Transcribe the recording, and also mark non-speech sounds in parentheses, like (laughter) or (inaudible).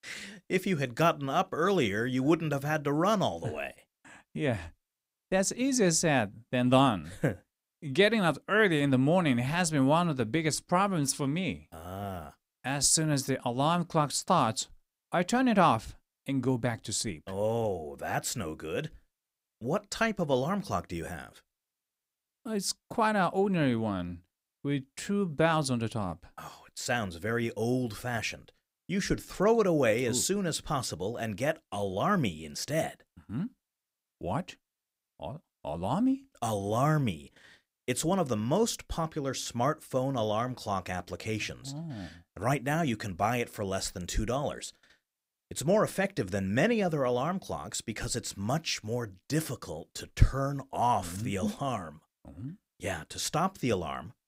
If you had gotten up earlier, you wouldn't have had to run all the way. (laughs) yeah, that's easier said than done. (laughs) Getting up early in the morning has been one of the biggest problems for me. Ah. As soon as the alarm clock starts, I turn it off and go back to sleep. Oh, that's no good. What type of alarm clock do you have? It's quite an ordinary one with two bells on the top. Oh, it sounds very old fashioned. You should throw it away Ooh. as soon as possible and get Alarmy instead. Mm-hmm. What? Al- Alarmy? Alarmy. It's one of the most popular smartphone alarm clock applications. Oh. Right now you can buy it for less than $2. It's more effective than many other alarm clocks because it's much more difficult to turn off mm-hmm. the alarm. Yeah, to stop the alarm,